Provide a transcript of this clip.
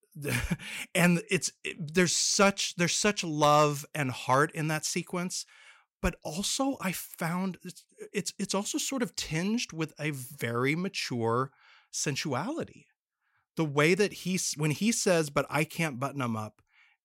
and it's it, there's such there's such love and heart in that sequence, but also I found it's, it's it's also sort of tinged with a very mature sensuality. The way that he when he says, "But I can't button him up,"